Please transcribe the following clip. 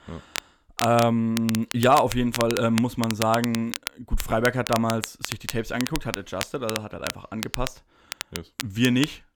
ähm, ja auf jeden Fall äh, muss man sagen, gut, Freiberg hat damals sich die Tapes angeguckt, hat adjusted, also hat halt einfach angepasst. Yes. Wir nicht,